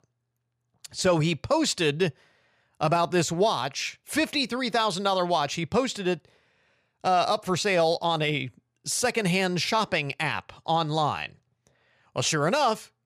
So he posted about this watch, fifty-three thousand dollar watch. He posted it uh, up for sale on a secondhand shopping app online. Well, sure enough,